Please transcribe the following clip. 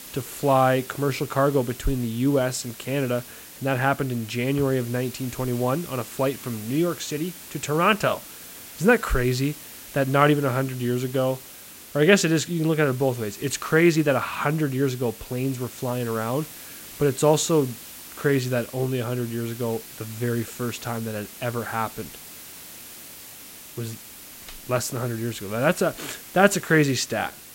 to fly commercial cargo between the U.S. and Canada. And that happened in January of 1921 on a flight from New York City to Toronto. Isn't that crazy that not even 100 years ago, or I guess it is, you can look at it both ways. It's crazy that 100 years ago, planes were flying around, but it's also crazy that only 100 years ago the very first time that had ever happened was less than 100 years ago. That's a that's a crazy stat